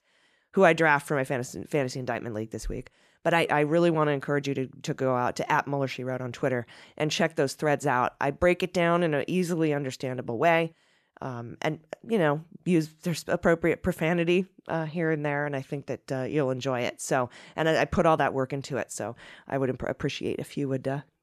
who I draft for my fantasy, fantasy indictment league this week. But I, I really want to encourage you to, to go out to @muller. She wrote on Twitter and check those threads out. I break it down in an easily understandable way, um, and you know, use appropriate profanity uh, here and there. And I think that uh, you'll enjoy it. So, and I, I put all that work into it. So I would imp- appreciate if you would uh,